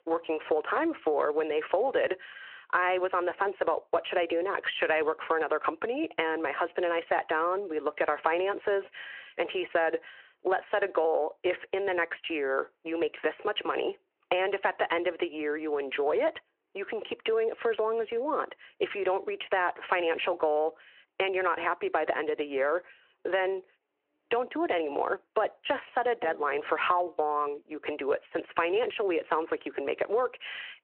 working full time for when they folded, I was on the fence about what should I do next? Should I work for another company? And my husband and I sat down, we looked at our finances, and he said, Let's set a goal. If in the next year you make this much money, and if at the end of the year you enjoy it, you can keep doing it for as long as you want. If you don't reach that financial goal and you're not happy by the end of the year, then don't do it anymore, but just set a deadline for how long you can do it. Since financially, it sounds like you can make it work